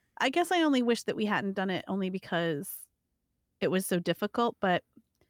I guess I only wish that we hadn't done it only because it was so difficult, but